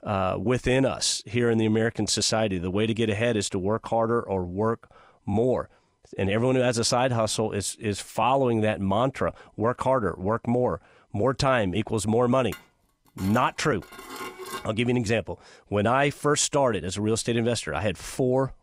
within us here in the American society. The way to get ahead is to work harder or work more. And everyone who has a side hustle is is following that mantra: work harder, work more. More time equals more money. Not true. I'll give you an example. When I first started as a real estate investor, I had four